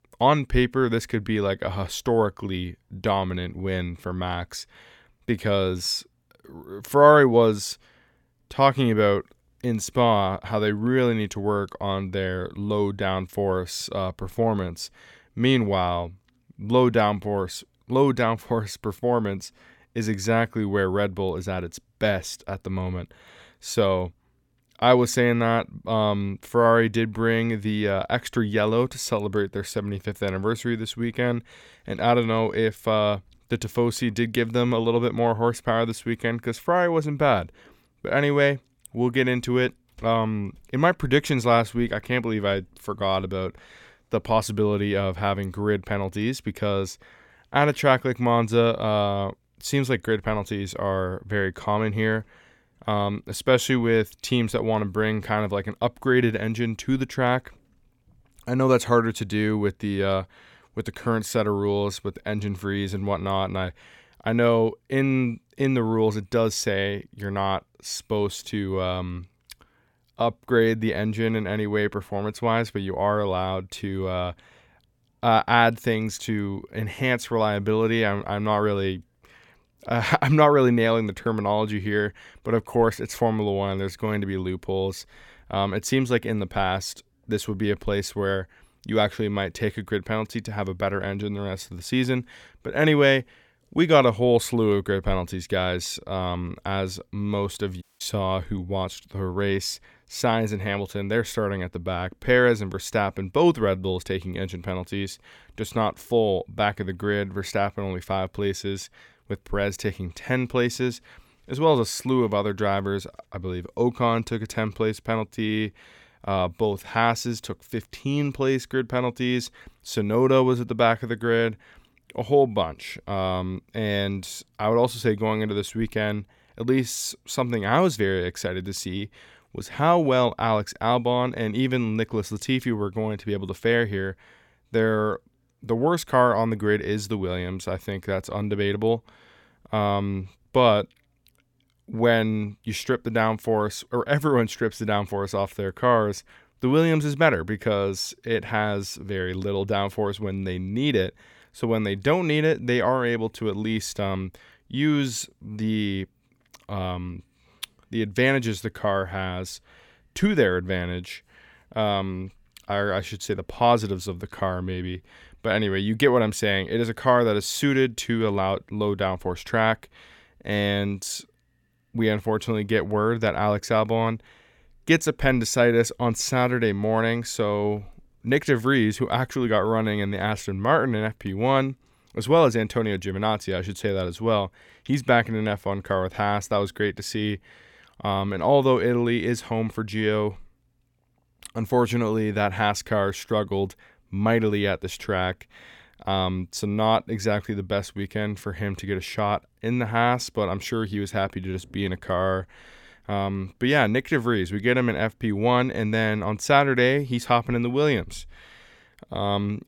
on paper this could be like a historically dominant win for Max because. Ferrari was talking about in Spa how they really need to work on their low downforce uh, performance. Meanwhile, low downforce, low downforce performance is exactly where Red Bull is at its best at the moment. So I was saying that um, Ferrari did bring the uh, extra yellow to celebrate their 75th anniversary this weekend, and I don't know if. Uh, the Tifosi did give them a little bit more horsepower this weekend because Fry wasn't bad. But anyway, we'll get into it. Um, in my predictions last week, I can't believe I forgot about the possibility of having grid penalties because at a track like Monza, uh, it seems like grid penalties are very common here, um, especially with teams that want to bring kind of like an upgraded engine to the track. I know that's harder to do with the. Uh, with the current set of rules, with engine freeze and whatnot, and I, I know in in the rules it does say you're not supposed to um, upgrade the engine in any way, performance-wise, but you are allowed to uh, uh, add things to enhance reliability. I'm, I'm not really uh, I'm not really nailing the terminology here, but of course it's Formula One. There's going to be loopholes. Um, it seems like in the past this would be a place where. You actually might take a grid penalty to have a better engine the rest of the season. But anyway, we got a whole slew of grid penalties, guys. Um, as most of you saw who watched the race, Sainz and Hamilton they're starting at the back. Perez and Verstappen both Red Bulls taking engine penalties, just not full back of the grid. Verstappen only five places, with Perez taking ten places, as well as a slew of other drivers. I believe Ocon took a ten place penalty. Uh, both Hasses took 15 place grid penalties. Sonoda was at the back of the grid. A whole bunch. Um, and I would also say, going into this weekend, at least something I was very excited to see was how well Alex Albon and even Nicholas Latifi were going to be able to fare here. They're, the worst car on the grid is the Williams. I think that's undebatable. Um, but. When you strip the downforce, or everyone strips the downforce off their cars, the Williams is better because it has very little downforce when they need it. So when they don't need it, they are able to at least um, use the um, the advantages the car has to their advantage. Um, or I should say the positives of the car, maybe. But anyway, you get what I'm saying. It is a car that is suited to allow low downforce track and. We unfortunately get word that Alex Albon gets appendicitis on Saturday morning. So Nick DeVries, who actually got running in the Aston Martin in FP1, as well as Antonio Giminazzi, I should say that as well, he's back in an F1 car with Haas. That was great to see. Um, and although Italy is home for Geo, unfortunately that Haas car struggled mightily at this track. Um, so, not exactly the best weekend for him to get a shot in the Haas, but I'm sure he was happy to just be in a car. Um, but yeah, Nick DeVries, we get him in FP1, and then on Saturday, he's hopping in the Williams. Um,